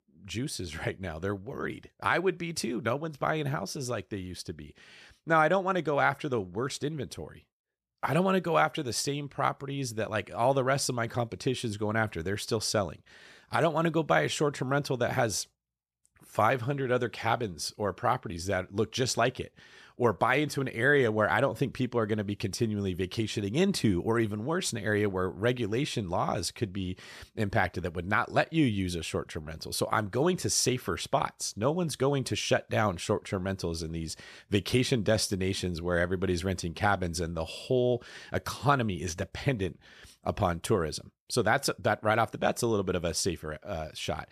juices right now. They're worried. I would be too. No one's buying houses like they used to be. Now, I don't want to go after the worst inventory. I don't want to go after the same properties that like all the rest of my competition is going after. They're still selling. I don't want to go buy a short term rental that has. 500 other cabins or properties that look just like it, or buy into an area where I don't think people are going to be continually vacationing into, or even worse, an area where regulation laws could be impacted that would not let you use a short term rental. So I'm going to safer spots. No one's going to shut down short term rentals in these vacation destinations where everybody's renting cabins and the whole economy is dependent upon tourism. So that's that right off the bat's a little bit of a safer uh, shot.